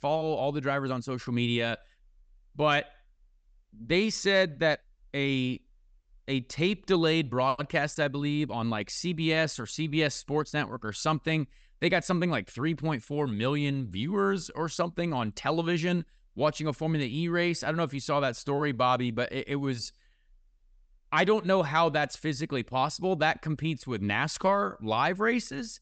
all the drivers on social media, but they said that a a tape delayed broadcast, I believe, on like CBS or CBS Sports Network or something, they got something like 3.4 million viewers or something on television watching a formula e-race i don't know if you saw that story bobby but it, it was i don't know how that's physically possible that competes with nascar live races